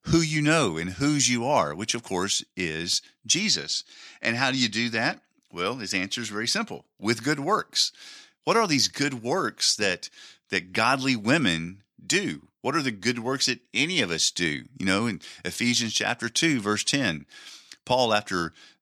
who you know and whose you are which of course is jesus and how do you do that well his answer is very simple with good works what are these good works that that godly women do what are the good works that any of us do you know in ephesians chapter 2 verse 10 Paul, after